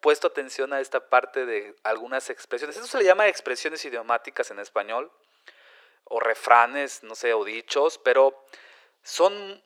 puesto atención a esta parte de algunas expresiones. Eso se le llama expresiones idiomáticas en español o refranes, no sé, o dichos, pero son